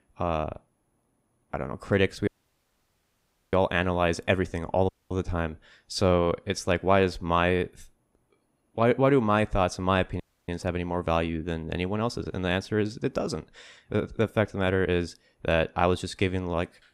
uh, I don't know. Critics. We all analyze everything all of the time. So it's like, why is my, th- why why do my thoughts and my opinions have any more value than anyone else's? And the answer is, it doesn't. The, the fact of the matter is that I was just giving like